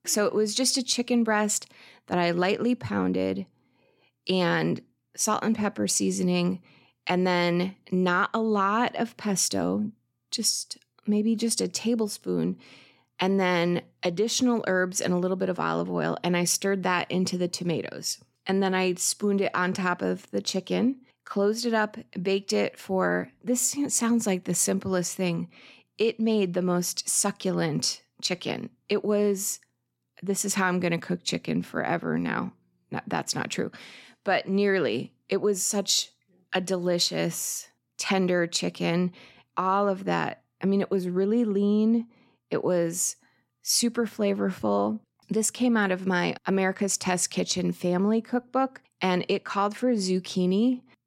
So it was just a chicken breast that I lightly pounded, and salt and pepper seasoning, and then not a lot of pesto, just maybe just a tablespoon. And then additional herbs and a little bit of olive oil, and I stirred that into the tomatoes. And then I spooned it on top of the chicken, closed it up, baked it for this sounds like the simplest thing. It made the most succulent chicken. It was, this is how I'm gonna cook chicken forever now. No, that's not true, but nearly. It was such a delicious, tender chicken. All of that, I mean, it was really lean. It was super flavorful. This came out of my America's Test Kitchen Family Cookbook and it called for zucchini,